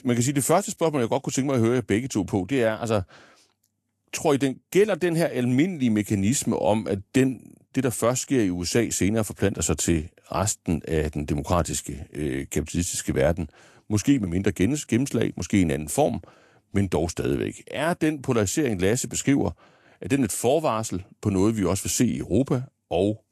man kan sige, at det første spørgsmål, jeg godt kunne tænke mig at høre begge to på, det er, altså, tror I, den gælder den her almindelige mekanisme om, at den, det, der først sker i USA, senere forplanter sig til resten af den demokratiske øh, kapitalistiske verden? Måske med mindre gennemslag, måske i en anden form? men dog stadigvæk. Er den polarisering, Lasse beskriver, er den et forvarsel på noget, vi også vil se i Europa og